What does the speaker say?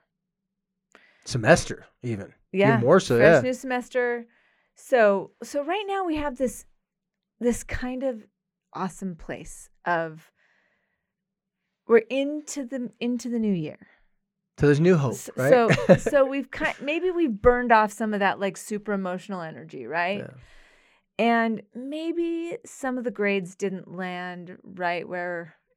Semester even, yeah. Even more so, fresh yeah. new semester. So, so right now we have this, this kind of awesome place of we're into the into the new year. So there's new hope, So, right? so, so we've kind, maybe we've burned off some of that like super emotional energy, right? Yeah and maybe some of the grades didn't land right where